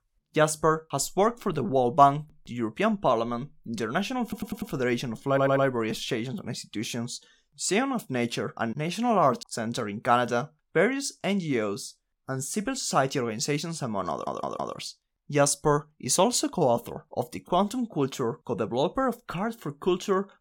Jasper has worked for the World Bank, the European Parliament, International Federation of Library Associations and Institutions, Museum of Nature and National Arts Centre in Canada, various NGOs and civil society organizations, among others. Jasper is also co-author of The Quantum Culture, co-developer of Cards for Culture